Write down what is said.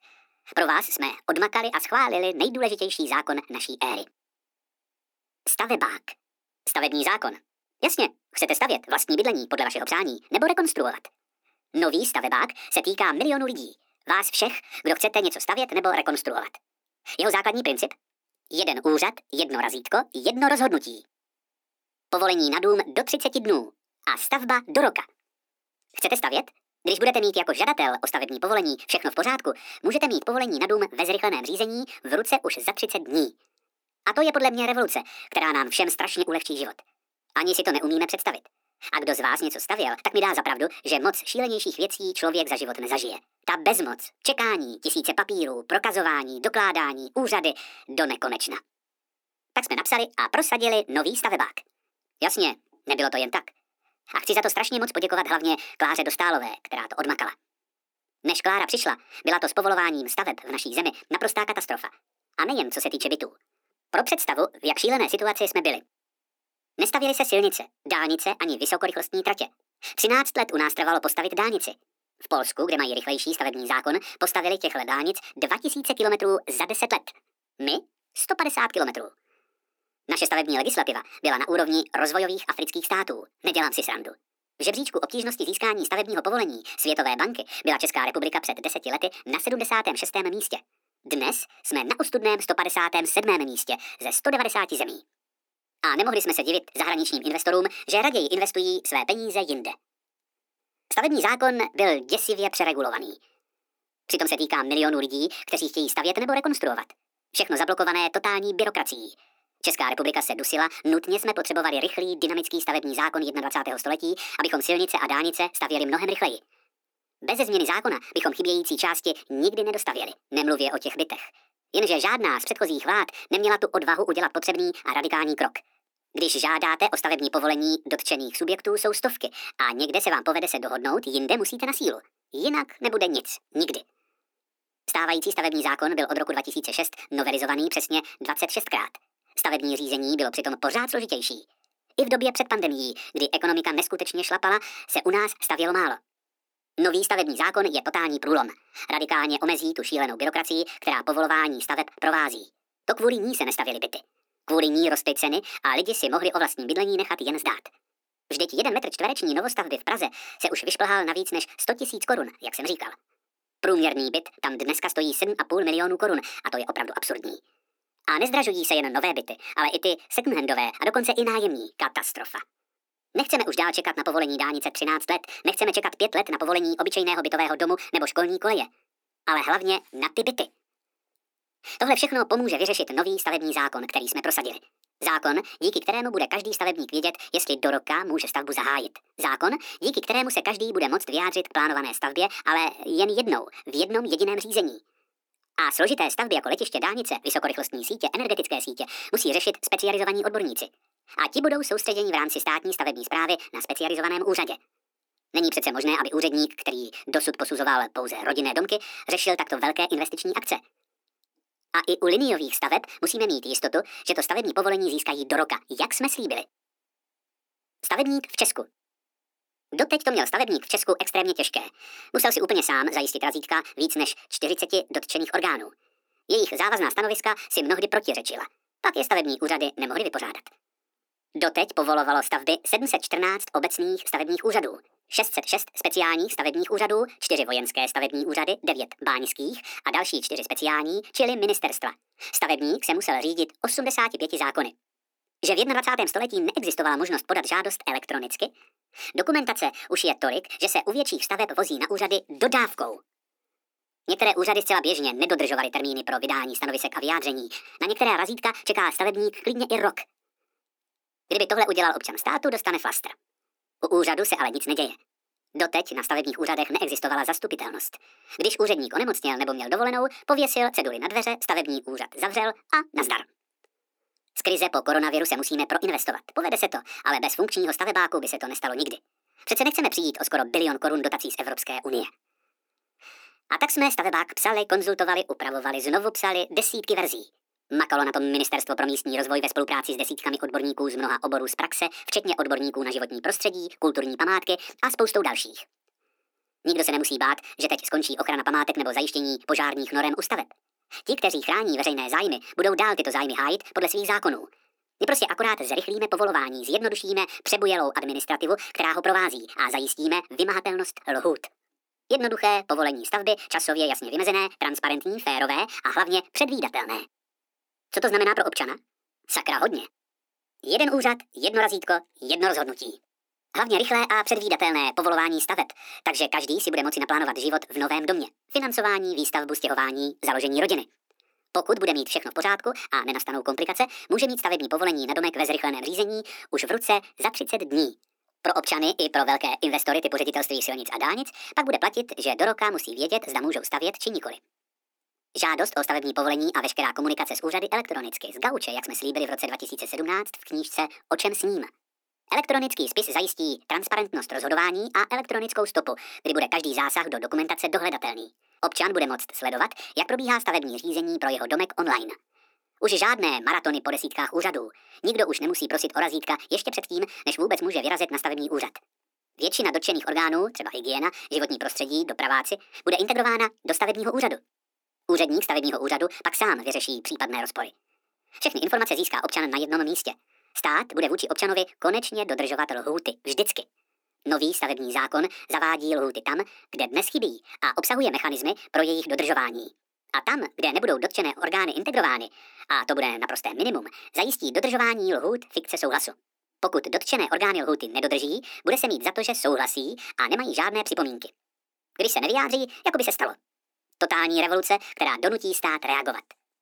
Pro vás jsme odmakali a schválili nejdůležitější zákon naší éry. Stavebák. Stavební zákon. Jasně, Chcete stavět vlastní bydlení podle vašeho přání nebo rekonstruovat? Nový stavebák se týká milionu lidí. Vás všech, kdo chcete něco stavět nebo rekonstruovat. Jeho základní princip? Jeden úřad, jedno razítko, jedno rozhodnutí. Povolení na dům do 30 dnů a stavba do roka. Chcete stavět? Když budete mít jako žadatel o stavební povolení všechno v pořádku, můžete mít povolení na dům ve zrychleném řízení v ruce už za 30 dní. A to je podle mě revoluce, která nám všem strašně ulehčí život. Ani si to neumíme představit. A kdo z vás něco stavěl, tak mi dá zapravdu, že moc šílenějších věcí člověk za život nezažije. Ta bezmoc. Čekání, tisíce papírů, prokazování, dokládání, úřady, do nekonečna. Tak jsme napsali a prosadili nový stavebák. Jasně, nebylo to jen tak. A chci za to strašně moc poděkovat, hlavně Kláře Dostálové, která to odmakala. Než Klára přišla, byla to s povolováním staveb v naší zemi naprostá katastrofa. A nejen co se týče bytů. Pro představu, v jak šílené situaci jsme byli. Nestavili se silnice, dálnice ani vysokorychlostní tratě. Třináct let u nás trvalo postavit dálnici. V Polsku, kde mají rychlejší stavební zákon, postavili těchto dálnic 2000 kilometrů za 10 let. My? 150 kilometrů. Naše stavební legislativa byla na úrovni rozvojových afrických států. Nedělám si srandu. V žebříčku obtížnosti získání stavebního povolení Světové banky byla Česká republika před deseti lety na 76. místě. Dnes jsme na ostudném 157. místě ze 190 zemí. A nemohli jsme se divit zahraničním investorům, že raději investují své peníze jinde. Stavební zákon byl děsivě přeregulovaný. Přitom se týká milionů lidí, kteří chtějí stavět nebo rekonstruovat. Všechno zablokované totální byrokracií. Česká republika se dusila, nutně jsme potřebovali rychlý, dynamický stavební zákon 21. století, abychom silnice a dálnice stavěli mnohem rychleji. Bez změny zákona bychom chybějící části nikdy nedostavěli. Nemluvě o těch bytech. Jenže žádná z předchozích vlád neměla tu odvahu udělat potřebný a radikální krok. Když žádáte o stavební povolení dotčených subjektů, jsou stovky a někde se vám povede se dohodnout, jinde musíte na sílu. Jinak nebude nic. Nikdy. Stávající stavební zákon byl od roku 2006 novelizovaný přesně 26krát. Stavební řízení bylo přitom pořád složitější. I v době před pandemií, kdy ekonomika neskutečně šlapala, se u nás stavělo málo. Nový stavební zákon je totální průlom. Radikálně omezí tu šílenou byrokracii, která povolování staveb provází. To kvůli ní se nestavily byty. Kvůli ní rostly ceny a lidi si mohli o vlastním bydlení nechat jen zdát. Vždyť jeden metr čtvereční novostavby v Praze se už vyšplhal na víc než 100 000 korun, jak jsem říkal. Průměrný byt tam dneska stojí 7,5 milionů korun a to je opravdu absurdní. A nezdražují se jen nové byty, ale i ty secondhandové a dokonce i nájemní. Katastrofa. Nechceme už dál čekat na povolení dálnice 13 let, nechceme čekat 5 let na povolení obyčejného bytového domu nebo školní koleje, ale hlavně na ty byty. Tohle všechno pomůže vyřešit nový stavební zákon, který jsme prosadili. Zákon, díky kterému bude každý stavebník vědět, jestli do roka může stavbu zahájit. Zákon, díky kterému se každý bude moct vyjádřit k plánované stavbě, ale jen jednou, v jednom jediném řízení. A složité stavby jako letiště, dálnice, vysokorychlostní sítě, energetické sítě musí řešit specializovaní odborníci. A ti budou soustředěni v rámci státní stavební zprávy na specializovaném úřadě. Není přece možné, aby úředník, který dosud posuzoval pouze rodinné domky, řešil takto velké investiční akce. A i u liniových staveb musíme mít jistotu, že to stavební povolení získají do roka, jak jsme slíbili. Stavebník v Česku Doteď to měl stavebník v Česku extrémně těžké. Musel si úplně sám zajistit razítka víc než 40 dotčených orgánů. Jejich závazná stanoviska si mnohdy protiřečila. Pak je stavební úřady nemohly vypořádat. Doteď povolovalo stavby 714 obecných stavebních úřadů, 606 speciálních stavebních úřadů, 4 vojenské stavební úřady, 9 báňských a další 4 speciální, čili ministerstva Stavebník se musel řídit 85 zákony. Že v 21. století neexistovala možnost podat žádost elektronicky? Dokumentace už je tolik, že se u větších staveb vozí na úřady dodávkou. Některé úřady zcela běžně nedodržovaly termíny pro vydání stanovisek a vyjádření. Na některé razítka čeká stavebník klidně i rok. Kdyby tohle udělal občan státu, dostane flastr. U úřadu se ale nic neděje. Doteď na stavebních úřadech neexistovala zastupitelnost. Když úředník onemocněl nebo měl dovolenou, pověsil ceduly na dveře, stavební úřad zavřel a nazdar. Z krize po koronaviru se musíme proinvestovat. Povede se to, ale bez funkčního stavebáku by se to nestalo nikdy. Přece nechceme přijít o skoro bilion korun dotací z Evropské unie. A tak jsme stavebák psali, konzultovali, upravovali, znovu psali desítky verzí. Makalo na to ministerstvo pro místní rozvoj ve spolupráci s desítkami odborníků z mnoha oborů z praxe, včetně odborníků na životní prostředí, kulturní památky a spoustou dalších. Nikdo se nemusí bát, že teď skončí ochrana památek nebo zajištění požárních norem u staveb. Ti, kteří chrání veřejné zájmy, budou dál tyto zájmy hájit podle svých zákonů. My prostě akorát zrychlíme povolování, zjednodušíme přebujelou administrativu, která ho provází a zajistíme vymahatelnost lhůt. Jednoduché povolení stavby, časově jasně vymezené, transparentní, férové a hlavně předvídatelné. Co to znamená pro občana? Sakra hodně. Jeden úřad, jedno razítko, jedno rozhodnutí. Hlavně rychlé a předvídatelné povolování staveb, takže každý si bude moci naplánovat život v novém domě. Financování, výstavbu, stěhování, založení rodiny. Pokud bude mít všechno v pořádku a nenastanou komplikace, může mít stavební povolení na domek ve zrychleném řízení už v ruce za 30 dní. Pro občany i pro velké investory, typu ředitelství silnic a dálnic, pak bude platit, že do roka musí vědět, zda můžou stavět či nikoli. Žádost o stavební povolení a veškerá komunikace s úřady elektronicky z Gauče, jak jsme slíbili v roce 2017 v knížce O čem s ním. Elektronický spis zajistí transparentnost rozhodování a elektronickou stopu, kdy bude každý zásah do dokumentace dohledatelný. Občan bude moct sledovat, jak probíhá stavební řízení pro jeho domek online. Už žádné maratony po desítkách úřadů. Nikdo už nemusí prosit o razítka ještě předtím, než vůbec může vyrazit na stavební úřad. Většina dotčených orgánů, třeba hygiena, životní prostředí, dopraváci, bude integrována do stavebního úřadu. Úředník stavebního úřadu pak sám vyřeší případné rozpory. Všechny informace získá občan na jednom místě. Stát bude vůči občanovi konečně dodržovat lhůty. Vždycky. Nový stavební zákon zavádí lhůty tam, kde dnes chybí a obsahuje mechanizmy pro jejich dodržování. A tam, kde nebudou dotčené orgány integrovány, a to bude naprosté minimum, zajistí dodržování lhůt fikce souhlasu. Pokud dotčené orgány lhůty nedodrží, bude se mít za to, že souhlasí a nemají žádné připomínky. Když se nevyjádří, jako by se stalo. Totální revoluce, která donutí stát reagovat.